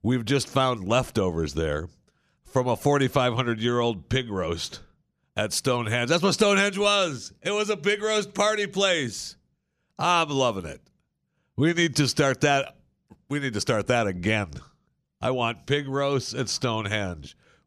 we've just found leftovers there from a forty-five hundred-year-old pig roast at Stonehenge. That's what Stonehenge was. It was a big roast party place. I'm loving it. We need to start that. We need to start that again. I want pig roast at Stonehenge.